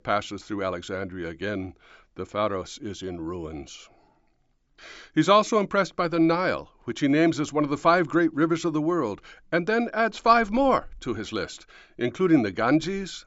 passes through Alexandria again, the Pharos is in ruins. He's also impressed by the Nile, which he names as one of the five great rivers of the world, and then adds five more to his list, including the Ganges